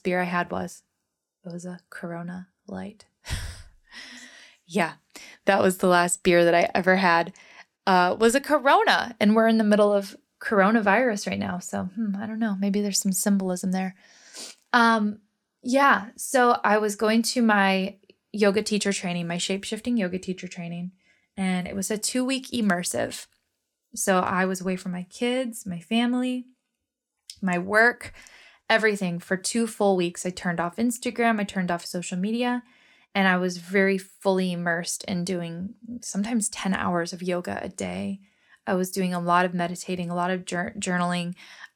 beer i had was it was a corona light yeah that was the last beer that i ever had uh was a corona and we're in the middle of coronavirus right now so hmm, i don't know maybe there's some symbolism there um yeah so i was going to my yoga teacher training my shape shifting yoga teacher training and it was a two week immersive so, I was away from my kids, my family, my work, everything for two full weeks. I turned off Instagram, I turned off social media, and I was very fully immersed in doing sometimes 10 hours of yoga a day. I was doing a lot of meditating, a lot of jur- journaling,